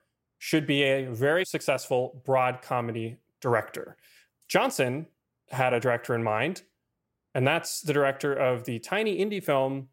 should be a very successful broad comedy director. Johnson had a director in mind, and that's the director of the tiny indie film